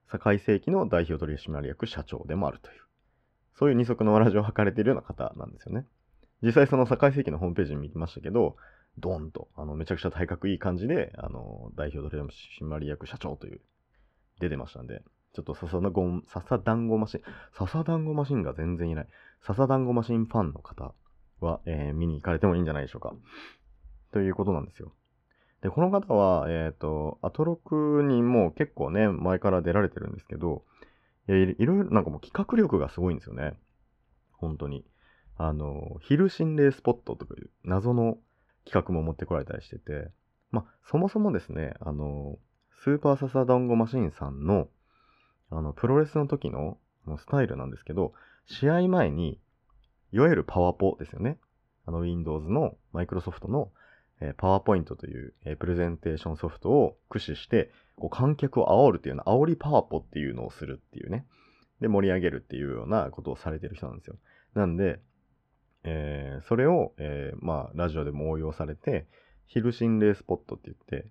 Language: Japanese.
坂井機の代表取締役社長でもあるという、そういう二足のわらじを吐かれているような方なんですよね。実際その坂井機のホームページに見ましたけど、ドーンと、あの、めちゃくちゃ体格いい感じで、あの、代表ドレミシマリ役社長という、出てましたんで、ちょっと笹サ,サゴン、笹サ,サダマシン、笹サ,サダマシンが全然いない、笹団子マシンファンの方は、えー、見に行かれてもいいんじゃないでしょうか。ということなんですよ。で、この方は、えっ、ー、と、アトロクにも結構ね、前から出られてるんですけど、い,いろいろなんかもう企画力がすごいんですよね。本当に。あの、昼心霊スポットという、謎の、企画も持ってこられたりしてて。まあ、そもそもですね、あの、スーパーササダンゴマシンさんの、あの、プロレスの時の,のスタイルなんですけど、試合前に、いわゆるパワポですよね。あの、Windows の、マイクロソフ o f t の、パワポイントという、えー、プレゼンテーションソフトを駆使して、こう観客を煽るっていう,ような煽りパワポっていうのをするっていうね。で、盛り上げるっていうようなことをされてる人なんですよ。なんで、えー、それを、えー、まあ、ラジオでも応用されて、昼心霊スポットって言って